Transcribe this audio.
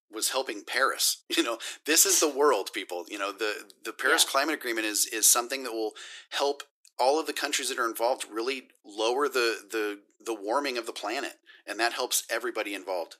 was helping paris you know this is the world people you know the the paris yeah. climate agreement is is something that will help all of the countries that are involved really lower the the the warming of the planet and that helps everybody involved